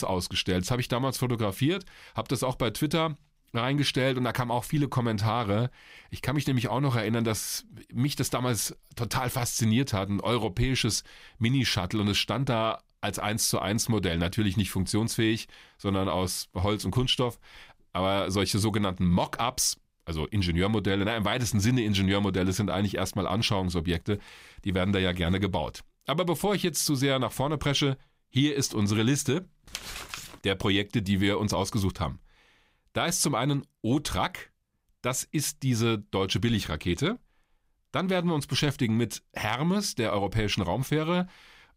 ausgestellt. Das habe ich damals fotografiert, habe das auch bei Twitter reingestellt und da kamen auch viele Kommentare. Ich kann mich nämlich auch noch erinnern, dass mich das damals total fasziniert hat, ein europäisches Minishuttle. Und es stand da als 1 zu 1 Modell. Natürlich nicht funktionsfähig, sondern aus Holz und Kunststoff. Aber solche sogenannten Mock-Ups, also Ingenieurmodelle, nein, im weitesten Sinne Ingenieurmodelle, sind eigentlich erstmal Anschauungsobjekte. Die werden da ja gerne gebaut. Aber bevor ich jetzt zu sehr nach vorne presche, hier ist unsere Liste der Projekte, die wir uns ausgesucht haben. Da ist zum einen o trak Das ist diese deutsche Billigrakete. Dann werden wir uns beschäftigen mit Hermes, der europäischen Raumfähre.